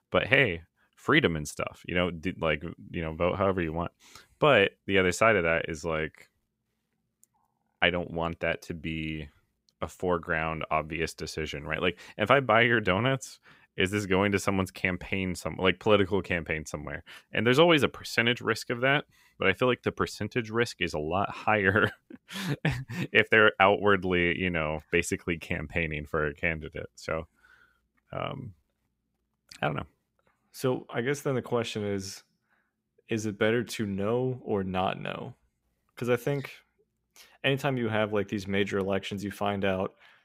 But hey, freedom and stuff. You know, like, you know, vote however you want. But the other side of that is like I don't want that to be a foreground obvious decision, right? Like if I buy your donuts, is this going to someone's campaign some like political campaign somewhere? And there's always a percentage risk of that, but I feel like the percentage risk is a lot higher if they're outwardly, you know, basically campaigning for a candidate. So um I don't know. So I guess then the question is is it better to know or not know? Cuz I think anytime you have like these major elections you find out